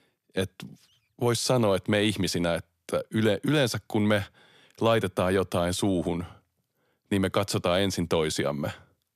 Että voisi sanoa, että me ihmisinä, että yleensä kun me laitetaan jotain suuhun, niin me katsotaan ensin toisiamme.